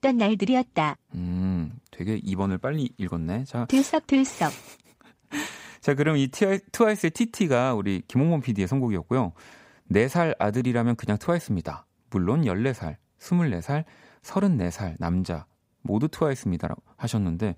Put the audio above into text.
날들이었다. 음, 되게 2번을 빨리 읽었네. 자. 들썩들썩. 들썩. 자, 그럼 이 트와이스의 TT가 우리 김홍원 PD의 성곡이었고요 4살 아들이라면 그냥 트와이스입니다. 물론, 14살, 24살, 34살 남자. 모두 트와이스입니다. 라고 하셨는데,